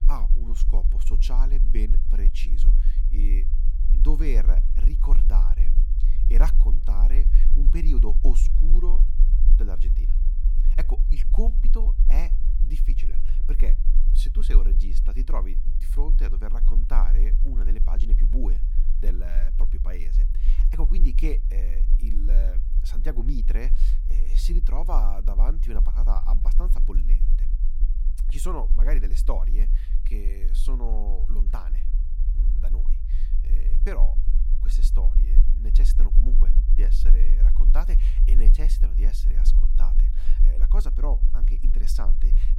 ha uno scopo sociale ben preciso e dover ricordare e raccontare un periodo oscuro dell'argentina ecco il compito è difficile perché se tu sei un regista ti trovi di fronte a dover raccontare una delle pagine più bue del proprio paese ecco quindi che eh, il santiago mitre eh, si ritrova davanti a una patata abbastanza bollente ci sono magari delle storie che sono lontane da noi eh, però queste storie necessitano comunque di essere raccontate e necessitano di essere ascoltate. Eh, la cosa però anche interessante